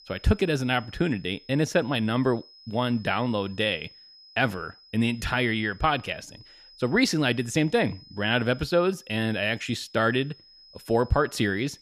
So I took it as an opportunity, and it set my number one download day ever in the entire year of podcasting so recently i did the same thing ran out of episodes and i actually started a four part series